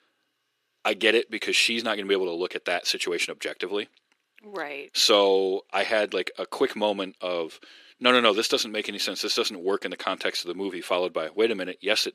I get it because she's not going to be able to look at that situation objectively, right? So I had like a quick moment of, no, no, no, this doesn't make any sense. This doesn't work in the context of the movie. Followed by, wait a minute, yes,